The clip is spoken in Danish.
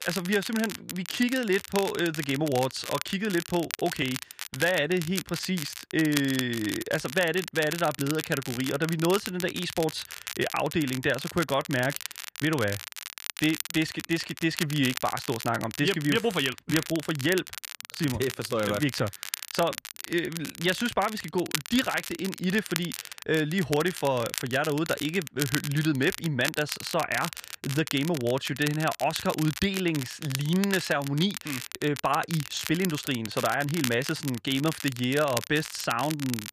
Altså vi har simpelthen Vi kiggede lidt på uh, The Game Awards Og kiggede lidt på Okay Hvad er det helt præcist uh, Altså hvad er det Hvad er det der er blevet af kategorier Og da vi nåede til den der e-sports uh, afdeling der Så kunne jeg godt mærke vil du hvad? Det det skal det skal, det skal vi jo ikke bare stå og snakke om. Det skal hjælp, vi jo f- vi har brug for hjælp. vi har brug for hjælp, Simon. Det forstår jeg godt. Victor. Så jeg synes bare at vi skal gå direkte ind i det, fordi øh, lige hurtigt for for jer derude der ikke hø- lyttede med i mandags, så er The Game Awards jo det den her Oscar uddelingslignende ceremoni mm. øh, bare i spilindustrien, så der er en hel masse sådan game of the year og best sound